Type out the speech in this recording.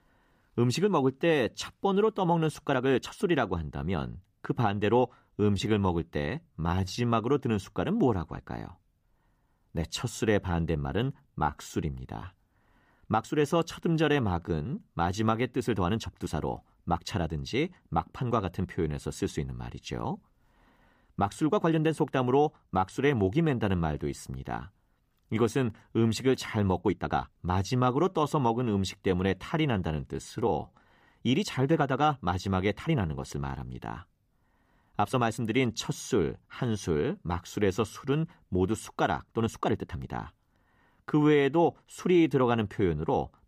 음식을 먹을 때첫 번으로 떠먹는 숟가락을 첫술이라고 한다면 그 반대로 음식을 먹을 때 마지막으로 드는 숟가락은 뭐라고 할까요? 내 네, 첫술의 반대 말은 막술입니다. 막술에서 첫음절의 막은 마지막의 뜻을 더하는 접두사로 막차라든지 막판과 같은 표현에서 쓸수 있는 말이죠. 막술과 관련된 속담으로 막술에 목이 맨다는 말도 있습니다. 이것은 음식을 잘 먹고 있다가 마지막으로 떠서 먹은 음식 때문에 탈이 난다는 뜻으로 일이 잘돼 가다가 마지막에 탈이 나는 것을 말합니다. 앞서 말씀드린 첫술, 한술, 막술에서 술은 모두 숟가락 또는 숟가를 뜻합니다. 그 외에도 술이 들어가는 표현으로